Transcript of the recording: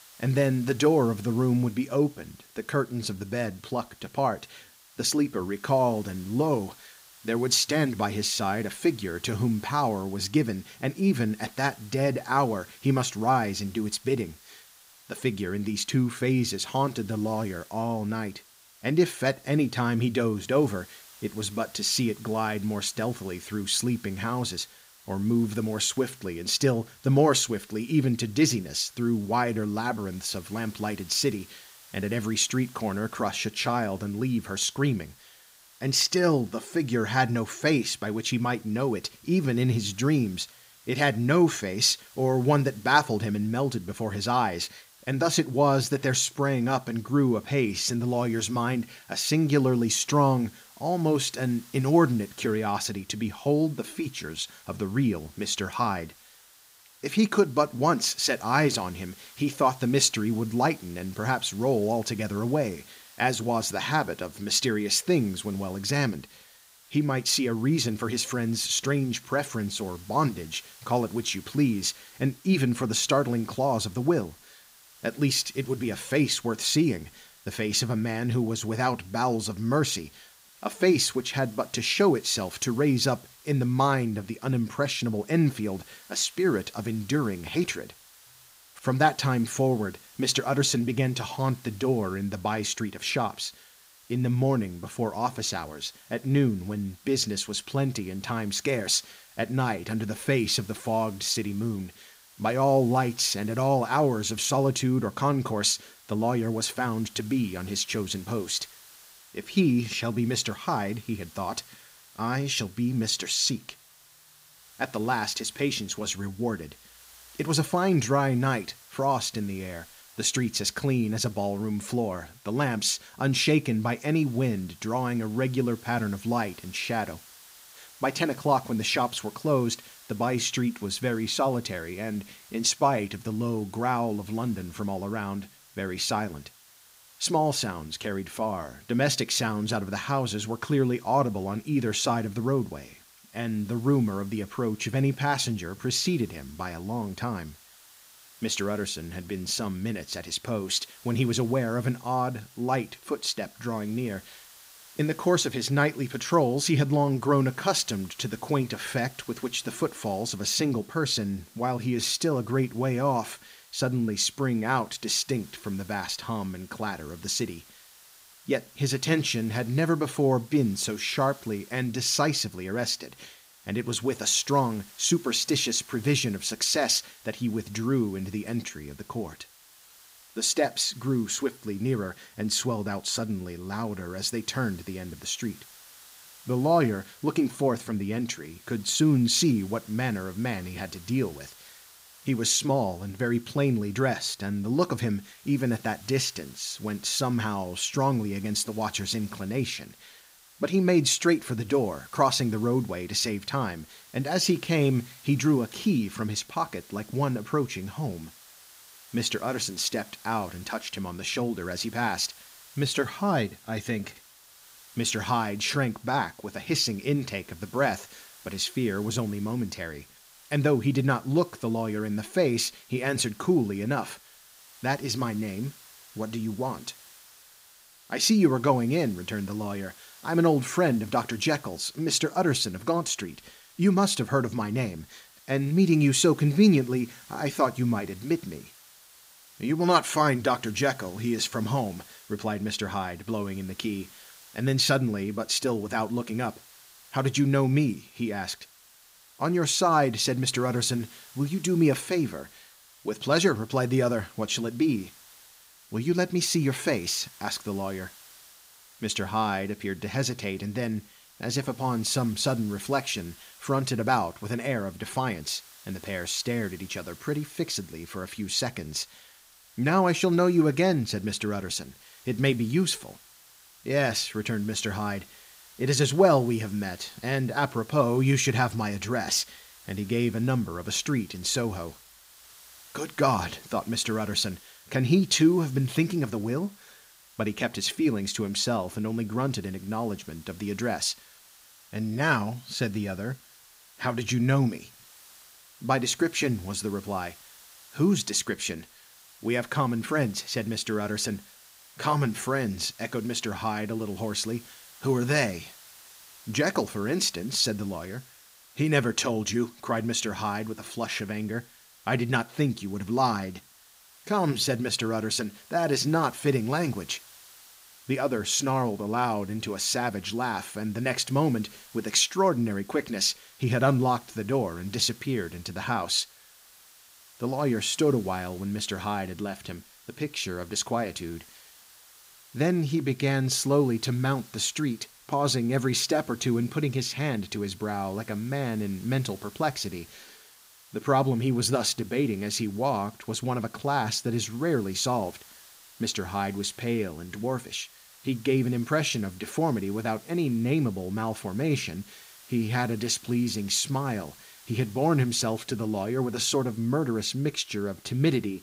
And then the door of the room would be opened, the curtains of the bed plucked apart, the sleeper recalled, and lo! There would stand by his side a figure to whom power was given, and even at that dead hour he must rise and do its bidding. The figure in these two phases haunted the lawyer all night. And if at any time he dozed over, it was but to see it glide more stealthily through sleeping houses, or move the more swiftly and still the more swiftly, even to dizziness, through wider labyrinths of lamplighted city, and at every street corner crush a child and leave her screaming. And still the figure had no face by which he might know it, even in his dreams. It had no face, or one that baffled him and melted before his eyes. And thus it was that there sprang up and grew apace in the lawyer's mind a singularly strong, almost an inordinate curiosity to behold the features of the real Mr. Hyde. If he could but once set eyes on him, he thought the mystery would lighten and perhaps roll altogether away, as was the habit of mysterious things when well examined. He might see a reason for his friend's strange preference or bondage, call it which you please, and even for the startling clause of the will. At least it would be a face worth seeing, the face of a man who was without bowels of mercy, a face which had but to show itself to raise up in the mind of the unimpressionable Enfield a spirit of enduring hatred. From that time forward, Mr. Utterson began to haunt the door in the by-street of shops. In the morning before office hours, at noon when business was plenty and time scarce, at night under the face of the fogged city moon, by all lights and at all hours of solitude or concourse, the lawyer was found to be on his chosen post. If he shall be Mr. Hyde, he had thought, I shall be Mr. Seek. At the last his patience was rewarded. It was a fine dry night, frost in the air, the streets as clean as a ballroom floor, the lamps unshaken by any wind, drawing a regular pattern of light and shadow. By ten o'clock, when the shops were closed, the by-street was very solitary and, in spite of the low growl of London from all around, very silent. Small sounds carried far, domestic sounds out of the houses were clearly audible on either side of the roadway, and the rumor of the approach of any passenger preceded him by a long time. Mr. Utterson had been some minutes at his post when he was aware of an odd light footstep drawing near. In the course of his nightly patrols, he had long grown accustomed to the quaint effect with which the footfalls of a single person, while he is still a great way off, suddenly spring out distinct from the vast hum and clatter of the city. Yet, his attention had never before been so sharply and decisively arrested, and it was with a strong, superstitious provision of success that he withdrew into the entry of the court. The steps grew swiftly nearer and swelled out suddenly louder as they turned the end of the street. The lawyer, looking forth from the entry, could soon see what manner of man he had to deal with. He was small and very plainly dressed, and the look of him, even at that distance, went somehow strongly against the watcher's inclination. But he made straight for the door, crossing the roadway to save time, and as he came, he drew a key from his pocket like one approaching home. Mr. Utterson stepped out and touched him on the shoulder as he passed. Mr. Hyde, I think. Mr. Hyde shrank back with a hissing intake of the breath, but his fear was only momentary. And though he did not look the lawyer in the face, he answered coolly enough. That is my name. What do you want? I see you are going in, returned the lawyer. I'm an old friend of Dr. Jekyll's, Mr. Utterson of Gaunt Street. You must have heard of my name, and meeting you so conveniently, I thought you might admit me. You will not find Dr. Jekyll. He is from home, replied Mr. Hyde, blowing in the key. And then suddenly, but still without looking up, How did you know me? he asked. On your side, said Mr. Utterson, will you do me a favor? With pleasure, replied the other. What shall it be? Will you let me see your face? asked the lawyer. Mr. Hyde appeared to hesitate, and then, as if upon some sudden reflection, fronted about with an air of defiance, and the pair stared at each other pretty fixedly for a few seconds now i shall know you again said mr utterson it may be useful yes returned mr hyde it is as well we have met and apropos you should have my address and he gave a number of a street in soho. good god thought mr utterson can he too have been thinking of the will but he kept his feelings to himself and only grunted in acknowledgment of the address and now said the other how did you know me by description was the reply whose description. We have common friends, said Mr. Utterson. Common friends, echoed Mr. Hyde a little hoarsely. Who are they? Jekyll, for instance, said the lawyer. He never told you, cried Mr. Hyde with a flush of anger. I did not think you would have lied. Come, said Mr. Utterson, that is not fitting language. The other snarled aloud into a savage laugh, and the next moment, with extraordinary quickness, he had unlocked the door and disappeared into the house. The lawyer stood a while when Mr. Hyde had left him, the picture of disquietude. Then he began slowly to mount the street, pausing every step or two and putting his hand to his brow like a man in mental perplexity. The problem he was thus debating as he walked was one of a class that is rarely solved. Mr. Hyde was pale and dwarfish. He gave an impression of deformity without any nameable malformation. He had a displeasing smile. He had borne himself to the lawyer with a sort of murderous mixture of timidity